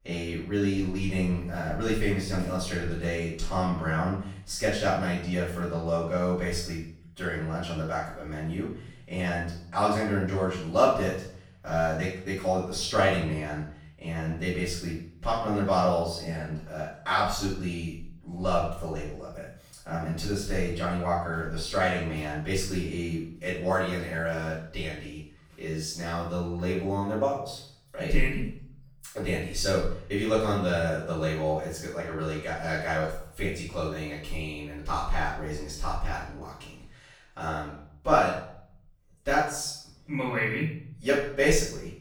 a really leading uh, really famous young illustrator of the day tom brown sketched out an idea for the logo basically during lunch on the back of a menu and Alexander and George loved it. Uh, they, they called it the Striding Man, and they basically popped it on their bottles and uh, absolutely loved the label of it. Um, and to this day, Johnny Walker, the Striding Man, basically a Edwardian era dandy, is now the label on their bottles. Right, a dandy, A dandy. So if you look on the the label, it's like a really gu- a guy with fancy clothing, a cane, and a top hat, raising his top hat and walking. Um, but that's milady. Yep, basically.